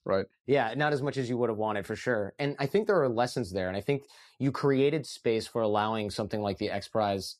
Right. Yeah, not as much as you would have wanted for sure. And I think there are lessons there. And I think you created space for allowing something like the X Prize